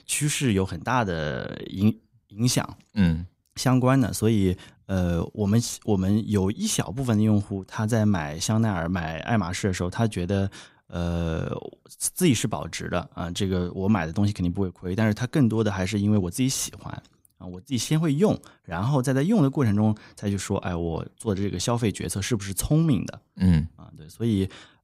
趋势有很大的影影响，嗯，相关的。所以呃，我们我们有一小部分的用户，他在买香奈儿、买爱马仕的时候，他觉得呃自己是保值的啊，这个我买的东西肯定不会亏。但是他更多的还是因为我自己喜欢。啊，我自己先会用，然后在在用的过程中，再就说，哎，我做这个消费决策是不是聪明的？嗯，啊，对，所以